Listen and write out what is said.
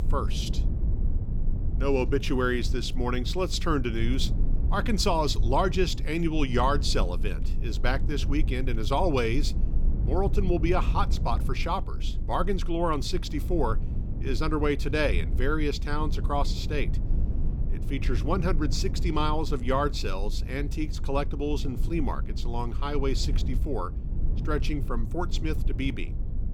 first no obituaries this morning so let's turn to news arkansas's largest annual yard sale event is back this weekend and as always morrilton will be a hot spot for shoppers bargains galore on sixty four is underway today in various towns across the state it features one hundred sixty miles of yard sales antiques collectibles and flea markets along highway sixty four Stretching from Fort Smith to Beebe,